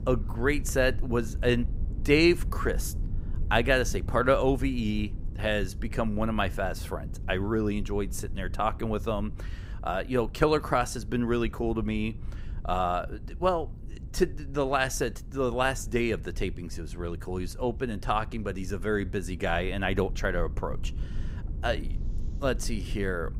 a great set. It was and Dave Christ. I gotta say, part of OVE has become one of my fast friends. I really enjoyed sitting there talking with them. Uh, you know, Killer Cross has been really cool to me. Uh, well, to the last set, to the last day of the tapings, it was really cool. He's open and talking, but he's a very busy guy, and I don't try to approach. Uh, let's see here,